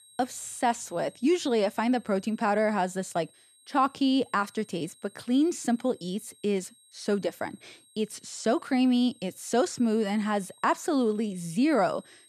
obsessed with. Usually I find that protein powder has this like chalky aftertaste, but clean, simple eats is so different. It's so creamy, it's so smooth, and has absolutely zero